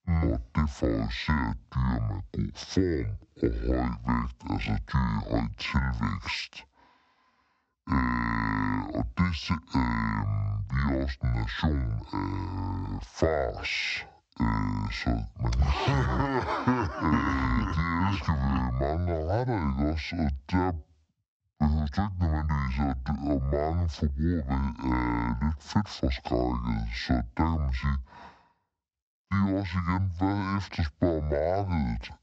mm. og det favoriserer dyr med god form og høj vægt, altså dyr i høj tilvækst. Uh, og det, uh, vi er også en nation af fars, uh, så man kan sige. Uh, det elsker vi jo i mange retter, ikke også? Og der behøver du ikke nødvendigvis, og, og mange forbruger er lidt fedt forskrækket så der kan man sige... Det er også igen, hvad efterspørger markedet?